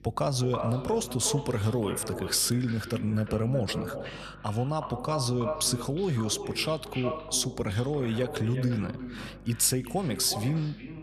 показує не просто супергероїв, таких сильних та непереможних, а вона показує психологію спочатку супергероїв як людини. І цей комікс він